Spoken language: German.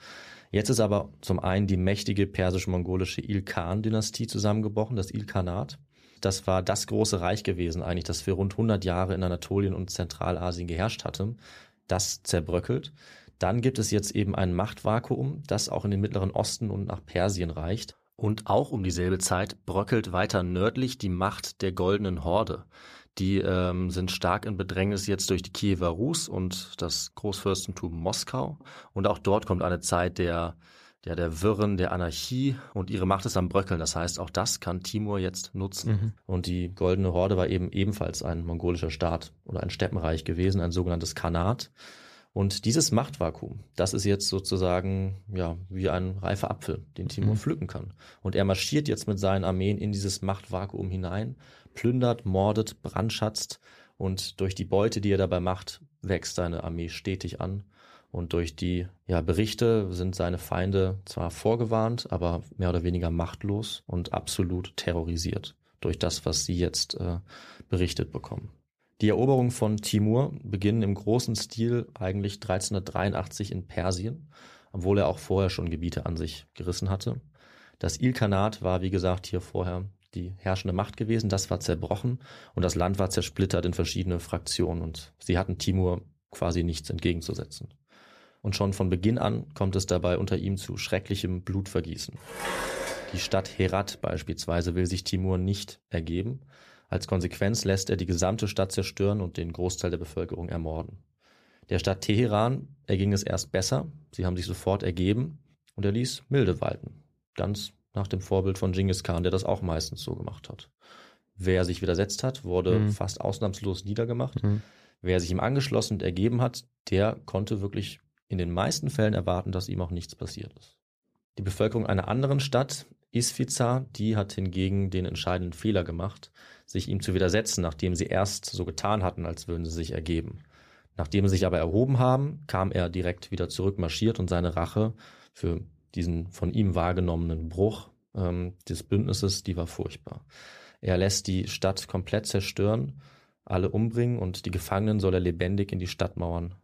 Jetzt ist aber zum einen die mächtige persisch-mongolische Ilkhan-Dynastie zusammengebrochen, das Ilkhanat. Das war das große Reich gewesen eigentlich, das für rund 100 Jahre in Anatolien und Zentralasien geherrscht hatte. Das zerbröckelt. Dann gibt es jetzt eben ein Machtvakuum, das auch in den Mittleren Osten und nach Persien reicht. Und auch um dieselbe Zeit bröckelt weiter nördlich die Macht der Goldenen Horde. Die ähm, sind stark in Bedrängnis jetzt durch die Kiewer Rus und das Großfürstentum Moskau. Und auch dort kommt eine Zeit der ja, der Wirren der Anarchie und ihre Macht ist am Bröckeln. Das heißt, auch das kann Timur jetzt nutzen. Mhm. Und die Goldene Horde war eben ebenfalls ein mongolischer Staat oder ein Steppenreich gewesen, ein sogenanntes Kanat. Und dieses Machtvakuum, das ist jetzt sozusagen, ja, wie ein reifer Apfel, den Timur mhm. pflücken kann. Und er marschiert jetzt mit seinen Armeen in dieses Machtvakuum hinein, plündert, mordet, brandschatzt und durch die Beute, die er dabei macht, wächst seine Armee stetig an. Und durch die ja, Berichte sind seine Feinde zwar vorgewarnt, aber mehr oder weniger machtlos und absolut terrorisiert durch das, was sie jetzt äh, berichtet bekommen. Die Eroberung von Timur beginnt im großen Stil eigentlich 1383 in Persien, obwohl er auch vorher schon Gebiete an sich gerissen hatte. Das Ilkanat war wie gesagt hier vorher die herrschende Macht gewesen, das war zerbrochen und das Land war zersplittert in verschiedene Fraktionen und sie hatten Timur quasi nichts entgegenzusetzen. Und schon von Beginn an kommt es dabei unter ihm zu schrecklichem Blutvergießen. Die Stadt Herat, beispielsweise, will sich Timur nicht ergeben. Als Konsequenz lässt er die gesamte Stadt zerstören und den Großteil der Bevölkerung ermorden. Der Stadt Teheran erging es erst besser. Sie haben sich sofort ergeben und er ließ Milde walten. Ganz nach dem Vorbild von Genghis Khan, der das auch meistens so gemacht hat. Wer sich widersetzt hat, wurde mhm. fast ausnahmslos niedergemacht. Mhm. Wer sich ihm angeschlossen und ergeben hat, der konnte wirklich. In den meisten Fällen erwarten, dass ihm auch nichts passiert ist. Die Bevölkerung einer anderen Stadt, Isfiza, die hat hingegen den entscheidenden Fehler gemacht, sich ihm zu widersetzen, nachdem sie erst so getan hatten, als würden sie sich ergeben. Nachdem sie sich aber erhoben haben, kam er direkt wieder zurückmarschiert und seine Rache für diesen von ihm wahrgenommenen Bruch ähm, des Bündnisses, die war furchtbar. Er lässt die Stadt komplett zerstören, alle umbringen und die Gefangenen soll er lebendig in die Stadtmauern